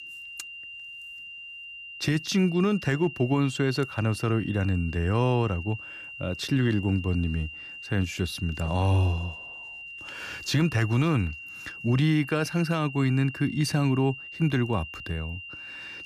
제 친구는 대구 보건소에서 간호사로 일하는데요.라고 7610번님이 사연 주셨습니다. 어, 지금 대구는 우리가 상상하고 있는 그 이상으로 힘들고 아프대요.